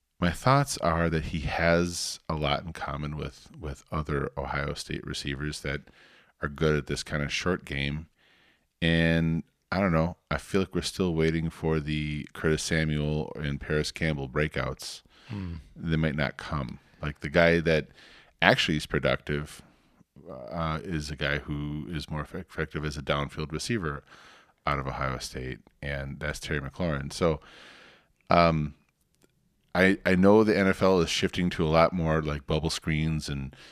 my thoughts are that he has a lot in common with, with other Ohio State receivers that are good at this kind of short game. And I don't know. I feel like we're still waiting for the Curtis Samuel and Paris Campbell breakouts. Hmm. They might not come. Like the guy that actually is productive uh, is a guy who is more effective as a downfield receiver out of Ohio State, and that's Terry McLaurin. So, um, I I know the NFL is shifting to a lot more like bubble screens and